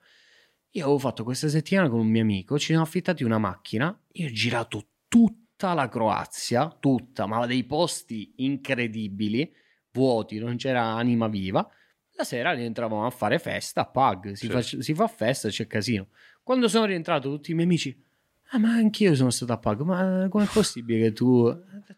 Io avevo fatto questa settimana con un mio amico, ci siamo affittati una macchina, io ho girato tutta la Croazia, tutta, ma aveva dei posti incredibili, vuoti, non c'era anima viva. La sera rientravamo a fare festa, a fa, Pag, si fa festa c'è casino. Quando sono rientrato tutti i miei amici, ah, ma anche io sono stato a Pag, ma com'è possibile che tu… Ho